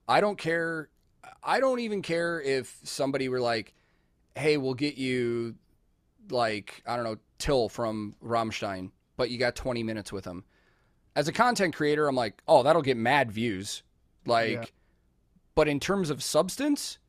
I don't care. I don't even care if somebody were like, "Hey, we'll get you like I don't know till from Rammstein, but you got 20 minutes with them." As a content creator, I'm like, "Oh, that'll get mad views." Like, yeah. but in terms of substance